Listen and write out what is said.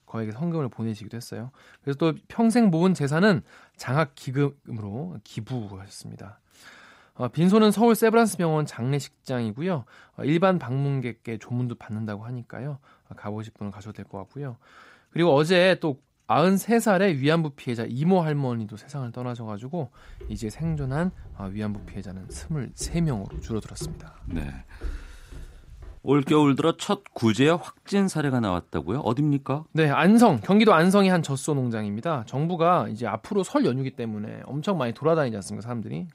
거의 성금을 보내시기도 했어요. 그래서 또 평생 모은 재산은 장학기금으로 기부하셨습니다. 빈소는 서울 세브란스병원 장례식장이고요. 일반 방문객께 조문도 받는다고 하니까요. 가보실 분 가셔도 될것 같고요. 그리고 어제 또 93살의 위안부 피해자 이모 할머니도 세상을 떠나셔가지고 이제 생존한 위안부 피해자는 23명으로 줄어들었습니다. 네. 올겨울 들어 첫 구제역 확진 사례가 나왔다고요. 어디입니까? 네, 안성, 경기도 안성이 한 젖소 농장입니다. 정부가 이제 앞으로 설 연휴기 때문에 엄청 많이 돌아다니지 않습니까 사람들이